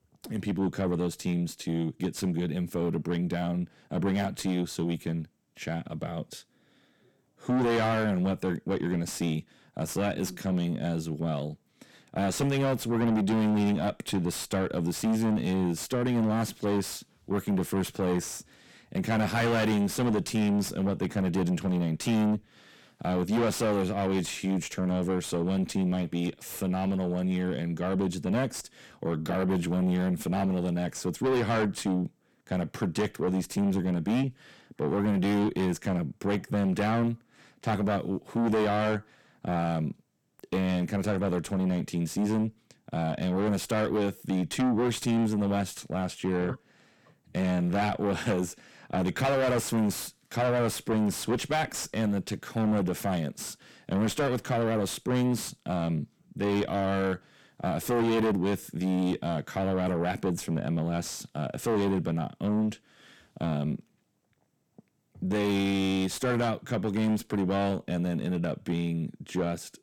and people who cover those teams to get some good info to bring down, uh, bring out to you, so we can chat about who they are and what they're, what you're going to see. Uh, so that is coming as well. Uh, something else we're going to be doing leading up to the start of the season is starting in last place, working to first place and kind of highlighting some of the teams and what they kind of did in 2019 uh, with usl there's always huge turnover so one team might be phenomenal one year and garbage the next or garbage one year and phenomenal the next so it's really hard to kind of predict where these teams are going to be but what we're going to do is kind of break them down talk about who they are um, and kind of talk about their 2019 season uh, and we're going to start with the two worst teams in the west last year and that was uh, the Colorado Springs Switchbacks and the Tacoma Defiance. And we're going to start with Colorado Springs. Um, they are uh, affiliated with the uh, Colorado Rapids from the MLS, uh, affiliated but not owned. Um, they started out a couple games pretty well and then ended up being just